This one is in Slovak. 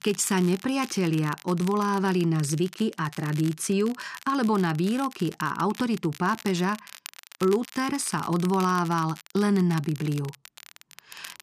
Keď sa nepriatelia odvolávali na zvyky a tradíciu alebo na výroky a autoritu pápeža, Luther sa odvolával len na Bibliu.